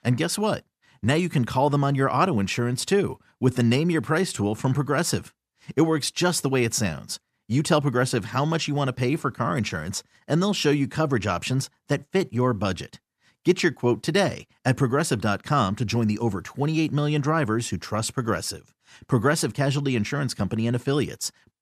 And guess what? Now you can call them on your auto insurance, too, with the Name Your Price tool from Progressive. It works just the way it sounds. You tell Progressive how much you want to pay for car insurance, and they'll show you coverage options that fit your budget. Get your quote today at progressive.com to join the over 28 million drivers who trust Progressive. Progressive Casualty Insurance Company and Affiliates.